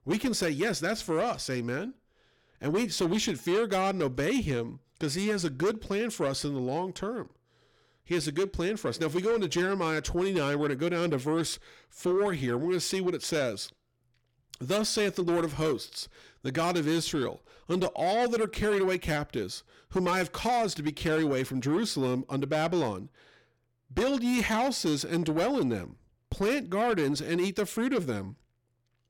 We can say yes, that's for us, amen. And we so we should fear God and obey Him because He has a good plan for us in the long term. He has a good plan for us. Now, if we go into Jeremiah 29, we're going to go down to verse 4 here. We're going to see what it says. Thus saith the Lord of hosts, the God of Israel, unto all that are carried away captives, whom I have caused to be carried away from Jerusalem unto Babylon build ye houses and dwell in them, plant gardens and eat the fruit of them.